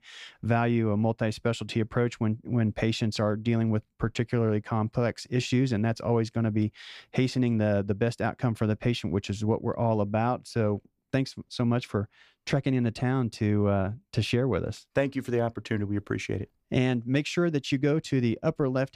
value a multi-specialty approach when when patients are dealing with particularly complex issues and that's always going to be hastening the the best outcome for the patient which is what we're all about so thanks so much for Trekking into town to uh, to share with us. Thank you for the opportunity. We appreciate it. And make sure that you go to the upper left